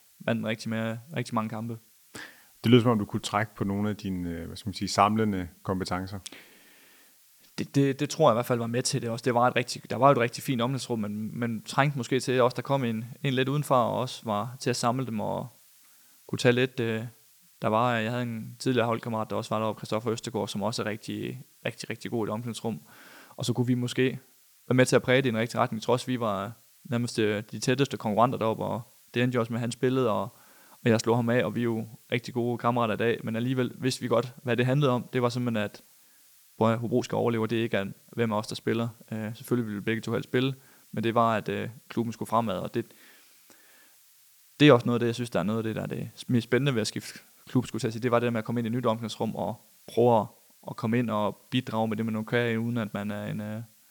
vandt rigtig, mere, rigtig mange kampe. Det lyder som om, du kunne trække på nogle af dine hvad skal man sige, samlende kompetencer. Det, det, det, tror jeg i hvert fald var med til det også. Det var et rigtig, der var jo et rigtig fint omklædningsrum, men man trængte måske til også der kom en, en lidt udenfor, og også var til at samle dem og kunne tage lidt. der var, jeg havde en tidligere holdkammerat, der også var deroppe, Kristoffer Østegård, som også er rigtig, rigtig, rigtig god i omkring, Og så kunne vi måske og med til at præge i den rigtige retning, trods vi var nærmest de tætteste konkurrenter deroppe, og det endte jo også med, at han spillede, og, jeg slog ham af, og vi er jo rigtig gode kammerater i dag, men alligevel vidste vi godt, hvad det handlede om, det var simpelthen, at Brød Hobro skal overleve, og det er ikke, hvem af os, der spiller. Uh, selvfølgelig ville vi begge to helst spille. men det var, at uh, klubben skulle fremad, og det, det er også noget af det, jeg synes, der er noget af det, der er det mest spændende ved at skifte klub, skulle sige det var det der med at komme ind i nyt omkringens og prøve at komme ind og bidrage med det, man nu kan, uden at man er en, uh,